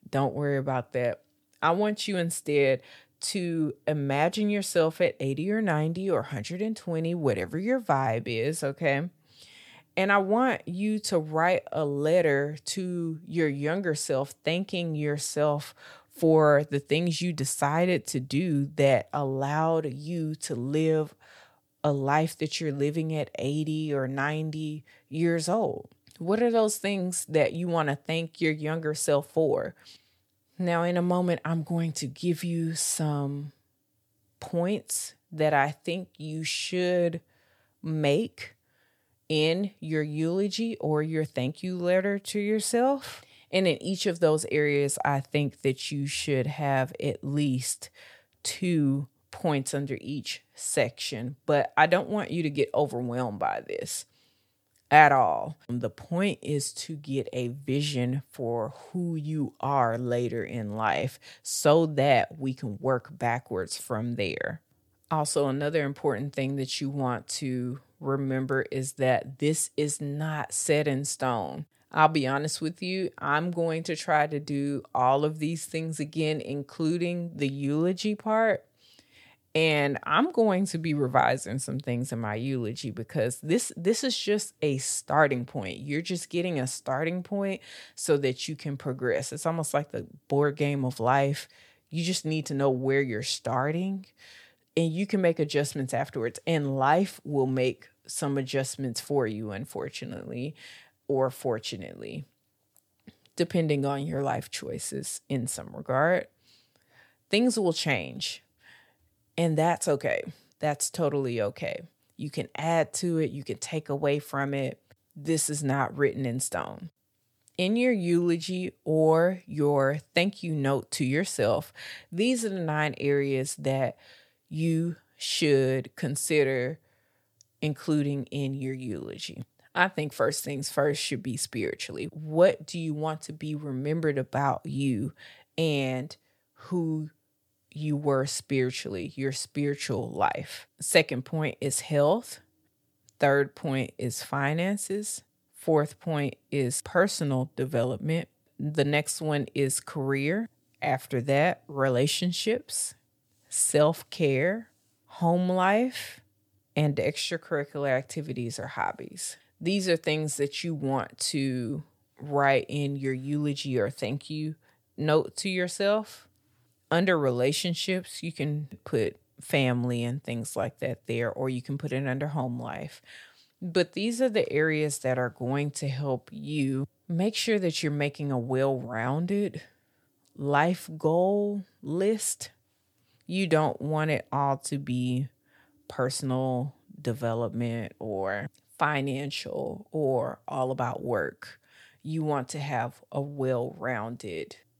Don't worry about that. I want you instead to imagine yourself at 80 or 90 or 120, whatever your vibe is, okay? And I want you to write a letter to your younger self, thanking yourself for the things you decided to do that allowed you to live a life that you're living at 80 or 90 years old. What are those things that you want to thank your younger self for? Now in a moment I'm going to give you some points that I think you should make in your eulogy or your thank you letter to yourself. And in each of those areas I think that you should have at least two Points under each section, but I don't want you to get overwhelmed by this at all. The point is to get a vision for who you are later in life so that we can work backwards from there. Also, another important thing that you want to remember is that this is not set in stone. I'll be honest with you, I'm going to try to do all of these things again, including the eulogy part. And I'm going to be revising some things in my eulogy because this, this is just a starting point. You're just getting a starting point so that you can progress. It's almost like the board game of life. You just need to know where you're starting and you can make adjustments afterwards. And life will make some adjustments for you, unfortunately, or fortunately, depending on your life choices in some regard. Things will change. And that's okay. That's totally okay. You can add to it. You can take away from it. This is not written in stone. In your eulogy or your thank you note to yourself, these are the nine areas that you should consider including in your eulogy. I think first things first should be spiritually. What do you want to be remembered about you and who? You were spiritually, your spiritual life. Second point is health. Third point is finances. Fourth point is personal development. The next one is career. After that, relationships, self care, home life, and extracurricular activities or hobbies. These are things that you want to write in your eulogy or thank you note to yourself. Under relationships, you can put family and things like that there, or you can put it under home life. But these are the areas that are going to help you make sure that you're making a well rounded life goal list. You don't want it all to be personal development or financial or all about work. You want to have a well rounded